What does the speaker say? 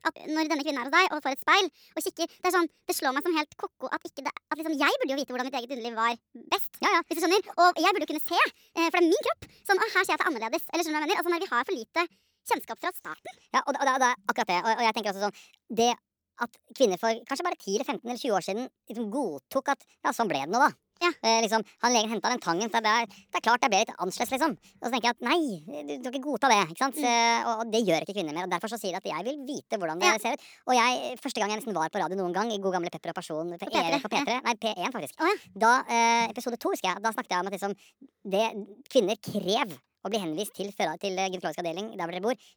når denne kvinnen er hos deg får speil kikker, helt at liksom, Jeg burde jo vite hvordan mitt eget underliv var best. Ja, ja. Hvis du skjønner. Og jeg burde jo kunne se, for det er min kropp. sånn, Og her ser jeg at det er annerledes. Eller skjønner du hva jeg mener? Altså, når Vi har for lite kjennskap fra starten. Ja, og det er akkurat det. Og, og jeg tenker også sånn Det at kvinner for kanskje bare 10, 15 eller 20 år siden liksom godtok at ja, sånn ble det nå da. Ja. Eh, liksom, Han legen henta den tangen. så det er... Det er klart det ble litt annerledes, liksom. Og så tenker jeg at nei. Du kan ikke godta det. ikke sant? Mm. Uh, og, og det gjør ikke kvinner mer. og Derfor så sier de at jeg vil vite hvordan dere ja. ser ut. Og jeg, første gang jeg nesten var på radio noen gang i god gamle pepper og person, for På ev, for P3. Ja. Nei, P1, faktisk. Oh, ja. Da uh, Episode to, husker jeg. Da snakket jeg om at liksom Det kvinner krever og bli henvist til, til gynekologisk avdeling der hvor dere bor